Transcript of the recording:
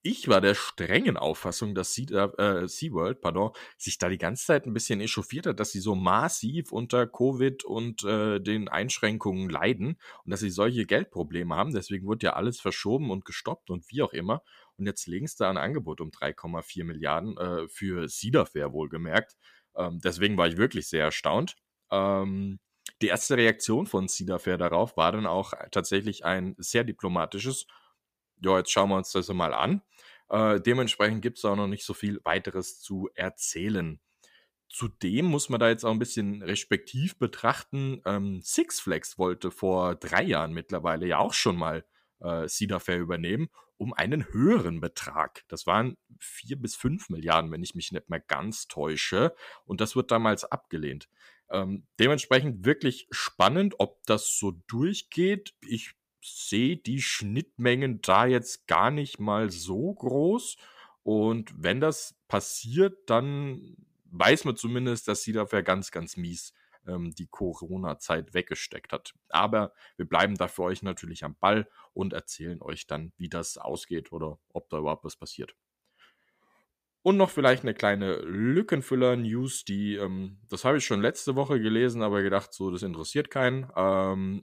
ich war der strengen Auffassung, dass SeaWorld C- äh, sich da die ganze Zeit ein bisschen echauffiert hat, dass sie so massiv unter Covid und äh, den Einschränkungen leiden und dass sie solche Geldprobleme haben. Deswegen wurde ja alles verschoben und gestoppt und wie auch immer. Und jetzt legen Sie da ein Angebot um 3,4 Milliarden äh, für sida wohlgemerkt. Ähm, deswegen war ich wirklich sehr erstaunt. Ähm, die erste Reaktion von SIDA-Fair darauf war dann auch tatsächlich ein sehr diplomatisches. Ja, jetzt schauen wir uns das mal an. Äh, dementsprechend gibt es auch noch nicht so viel weiteres zu erzählen. Zudem muss man da jetzt auch ein bisschen respektiv betrachten. Ähm, Sixflex wollte vor drei Jahren mittlerweile ja auch schon mal SIDA-Fair äh, übernehmen, um einen höheren Betrag. Das waren vier bis fünf Milliarden, wenn ich mich nicht mehr ganz täusche. Und das wird damals abgelehnt. Ähm, dementsprechend wirklich spannend, ob das so durchgeht. Ich Seht die Schnittmengen da jetzt gar nicht mal so groß. Und wenn das passiert, dann weiß man zumindest, dass sie dafür ganz, ganz mies ähm, die Corona-Zeit weggesteckt hat. Aber wir bleiben da für euch natürlich am Ball und erzählen euch dann, wie das ausgeht oder ob da überhaupt was passiert. Und noch vielleicht eine kleine Lückenfüller-News, die, das habe ich schon letzte Woche gelesen, aber gedacht, so, das interessiert keinen.